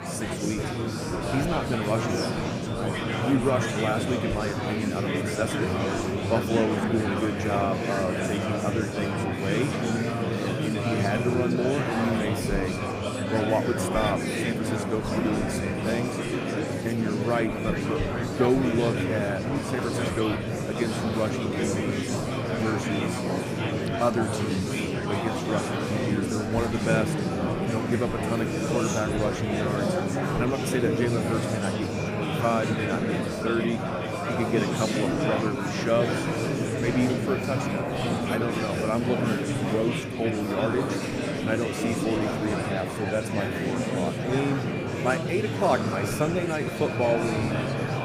six weeks. He's not been rushing that much. And I, he rushed last week, in my opinion, out of necessity. Buffalo was doing a good job of taking other things away and, and he had to run more. And you may say, well, what would stop San Francisco from doing the same things? And you're right. But, but go look at San Francisco against rushing QBs versus other teams against rushing QBs. They're one of the best. They don't give up a ton of quarterback rushing yards. And I'm not to say that Jalen Hurts may not get you 25. He may not get you 30. He could get a couple of brotherly shoves, maybe even for a touchdown. I don't know. But I'm looking at the gross total yardage, and I don't see 43 and a half. So that's my four o'clock lean. My eight o'clock, my Sunday night football lean